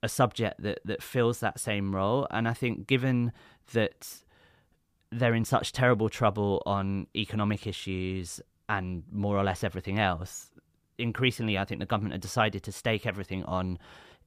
a subject that, that fills that same role. And I think given that they're in such terrible trouble on economic issues and more or less everything else increasingly i think the government have decided to stake everything on